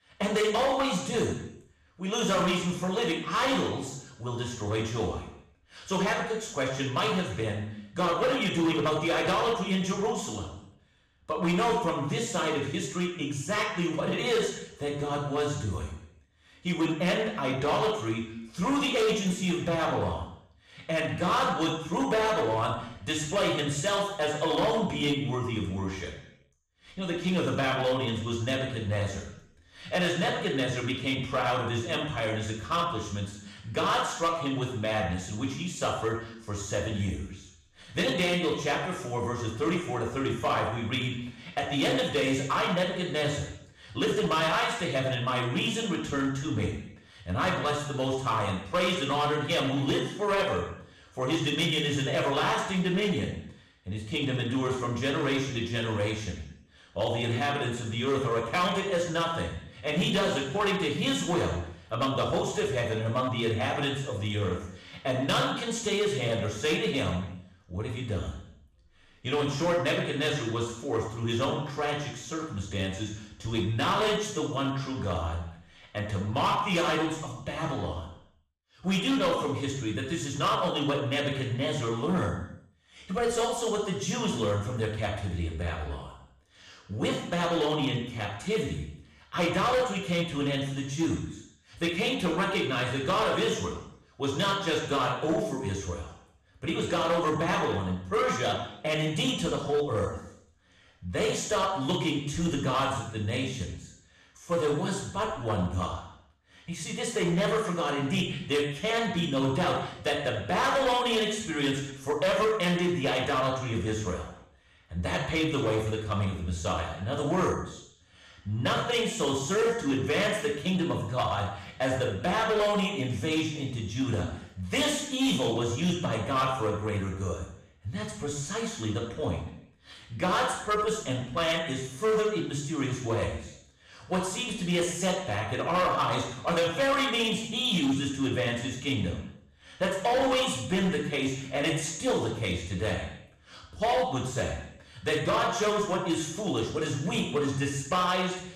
and they always do, we lose our reason for living. Idols will destroy joy. So Habakkuk's question might have been God, what are you doing about the idolatry in Jerusalem? But we know from this side of history exactly what it is that God was doing. He would end idolatry through the agency of Babylon. And God would, through Babylon, display himself as alone being worthy of worship. You know, the king of the Babylonians was Nebuchadnezzar. And as Nebuchadnezzar became proud of his empire and his accomplishments, God struck him with madness, in which he suffered for seven years. Then in Daniel chapter 4, verses 34 to 35, we read, At the end of days, I, Nebuchadnezzar, lifted my eyes to heaven, and my reason returned to me. And I blessed the Most High and praised and honored Him who lives forever, for His dominion is an everlasting dominion, and His kingdom endures from generation to generation. All the inhabitants of the earth are accounted as nothing, and He does according to His will among the host of heaven and among the inhabitants of the earth, and none can stay His hand or say to Him, What have you done? You know, in short, Nebuchadnezzar was forced through his own tragic circumstances to acknowledge the one true God. And to mock the idols of Babylon. We do know from history that this is not only what Nebuchadnezzar learned, but it's also what the Jews learned from their captivity in Babylon. With Babylonian captivity, idolatry came to an end for the Jews. They came to recognize that God of Israel was not just God over Israel, but He was God over Babylon and Persia, and indeed to the whole earth. They stopped looking to the gods of the nations. For there was but one God. You see, this they never forgot. Indeed, there can be no doubt that the Babylonian experience forever ended the idolatry of Israel. And that paved the way for the coming of the Messiah. In other words, nothing so served to advance the kingdom of God as the Babylonian invasion into Judah. This evil was used by God for a greater good. And that's precisely the point. God's purpose and plan is furthered in mysterious ways. What seems to be a setback in our eyes are the very means he uses to advance his kingdom. That's always been the case, and it's still the case today. Paul would say that God chose what is foolish, what is weak, what is despised